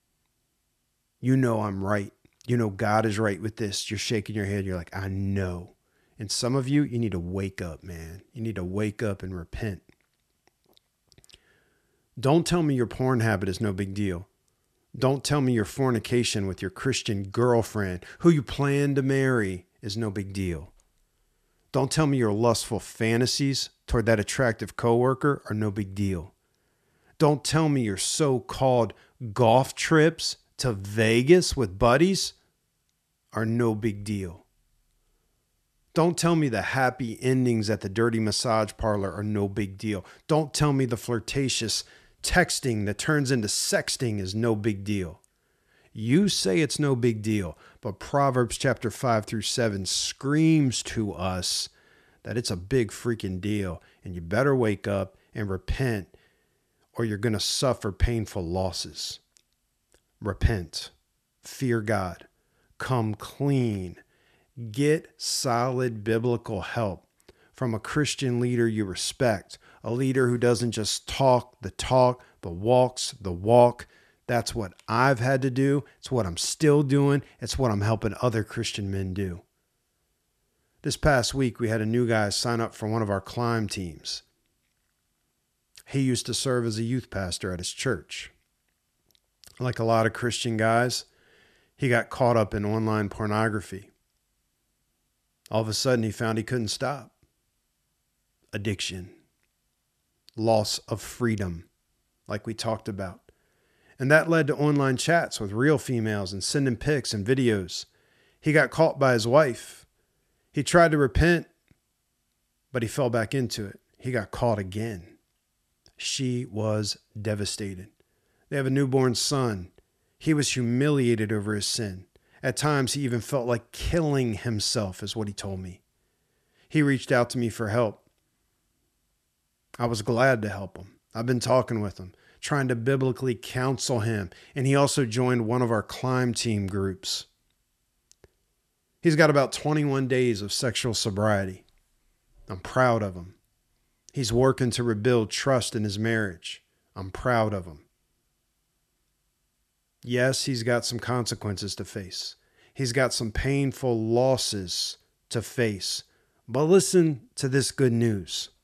you know I'm right. You know God is right with this. You're shaking your head. You're like, I know. And some of you, you need to wake up, man. You need to wake up and repent. Don't tell me your porn habit is no big deal. Don't tell me your fornication with your Christian girlfriend who you plan to marry is no big deal. Don't tell me your lustful fantasies toward that attractive coworker are no big deal. Don't tell me your so-called golf trips to Vegas with buddies are no big deal. Don't tell me the happy endings at the dirty massage parlor are no big deal. Don't tell me the flirtatious Texting that turns into sexting is no big deal. You say it's no big deal, but Proverbs chapter 5 through 7 screams to us that it's a big freaking deal and you better wake up and repent or you're going to suffer painful losses. Repent, fear God, come clean, get solid biblical help from a Christian leader you respect. A leader who doesn't just talk, the talk, the walks, the walk. That's what I've had to do. It's what I'm still doing. It's what I'm helping other Christian men do. This past week, we had a new guy sign up for one of our climb teams. He used to serve as a youth pastor at his church. Like a lot of Christian guys, he got caught up in online pornography. All of a sudden, he found he couldn't stop. Addiction. Loss of freedom, like we talked about. And that led to online chats with real females and sending pics and videos. He got caught by his wife. He tried to repent, but he fell back into it. He got caught again. She was devastated. They have a newborn son. He was humiliated over his sin. At times, he even felt like killing himself, is what he told me. He reached out to me for help. I was glad to help him. I've been talking with him, trying to biblically counsel him. And he also joined one of our climb team groups. He's got about 21 days of sexual sobriety. I'm proud of him. He's working to rebuild trust in his marriage. I'm proud of him. Yes, he's got some consequences to face, he's got some painful losses to face. But listen to this good news.